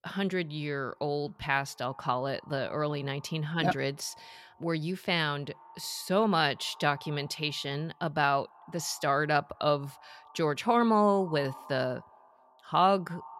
hundred-year-old past. I'll call it the early 1900s, yep. where you found so much documentation about the startup of George Hormel with the hog.